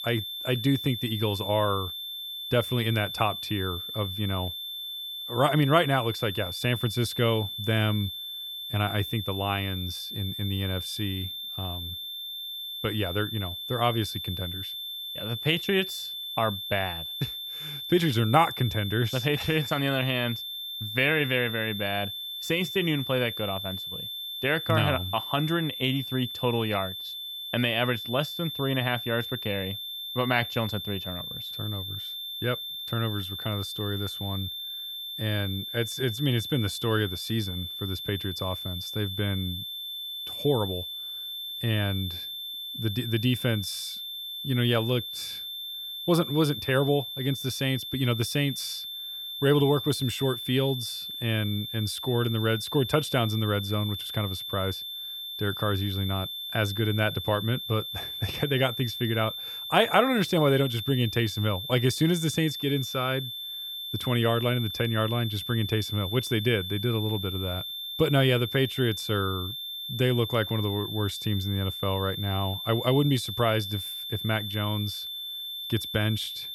I, I do think the Eagles are definitely in that top tier of you know, right, I mean right now it looks like yeah San Francisco them, and I, I think the Lions in, in the NFC, um, but yeah they're you know they're obviously contenders. Yeah, the Patriots are bad. the Patriots are not contenders. The Patriots, on the other hand, very very very bad. Saints didn't even play that good offensively. Derek Carr had 183 total yards, and they averaged less than three and a half yards per carry. But Mac Jones had three turnovers. Turnovers. Yep, turnovers were kind of the story of this one, and it's it's. I mean, it's been the story of the season for this Patriots offense. They've been horrible, and the the defense, you know, yeah, looked wasn't wasn't terrible against the Saints, but you know, the Saints. We are able to work with some short fields and and scored in the red scored touchdowns in the red zone, which was kind of a surprise. Derek Carr is usually not as good in that department, but they got, they got things figured out. I, I don't understand why they don't just bring in Taysom Hill. Like as soon as the Saints get inside the twenty yard line and the ten yard line, just bring in Taysom Hill, which they did. They did a little bit of that, but no, yeah, the Patriots are they look like one of the w- worst teams in the NFL right now. I I wouldn't be surprised if if Mac Jones gets benched.